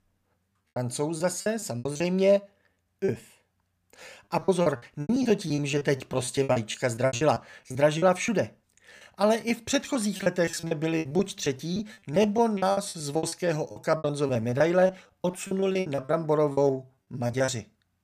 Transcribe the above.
Francouz zase samozřejmě Uf. A pozor, není to tím, že teď prostě vajíčka zdražila. Zdražila všude. Ale i v předchozích letech jsme byli buď třetí, nebo nás z volského oka bronzové medaile odsunuli na bramborovou Maďaři.